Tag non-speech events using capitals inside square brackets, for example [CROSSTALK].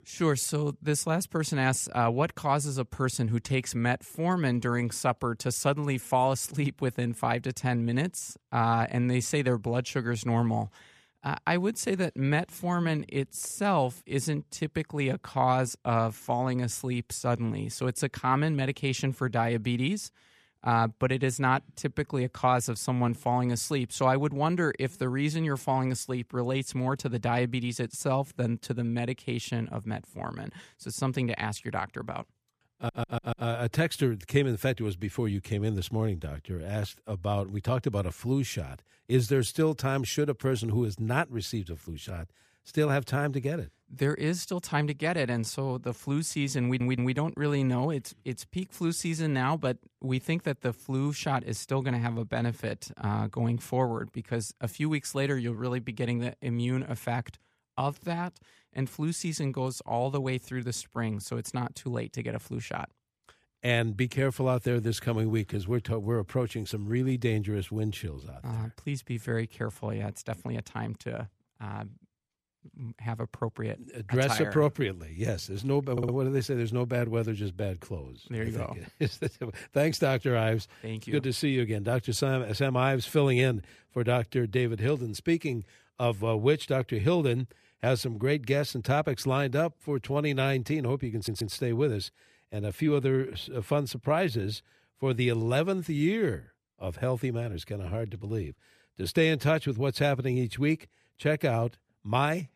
Sure. So, this last person asks uh, What causes a person who takes metformin during supper to suddenly fall asleep within five to 10 minutes uh, and they say their blood sugar is normal? Uh, I would say that metformin itself isn't typically a cause of falling asleep suddenly. So it's a common medication for diabetes, uh, but it is not typically a cause of someone falling asleep. So I would wonder if the reason you're falling asleep relates more to the diabetes itself than to the medication of metformin. So it's something to ask your doctor about. Uh, a texter came in, in fact, it was before you came in this morning, doctor, asked about, we talked about a flu shot. Is there still time, should a person who has not received a flu shot still have time to get it? There is still time to get it. And so the flu season, we don't really know. It's, it's peak flu season now, but we think that the flu shot is still going to have a benefit uh, going forward because a few weeks later, you'll really be getting the immune effect of that. And flu season goes all the way through the spring, so it's not too late to get a flu shot. And be careful out there this coming week because we're to, we're approaching some really dangerous wind chills out there. Uh, please be very careful. Yeah, it's definitely a time to uh, have appropriate attire. dress appropriately. Yes, there's no. What do they say? There's no bad weather, just bad clothes. There I you go. [LAUGHS] Thanks, Doctor Ives. Thank you. Good to see you again, Doctor Sam, Sam Ives, filling in for Doctor David Hilden. Speaking of uh, which, Doctor Hilden has some great guests and topics lined up for 2019. I Hope you can stay with us and a few other fun surprises for the 11th year of healthy matters kind of hard to believe to stay in touch with what's happening each week check out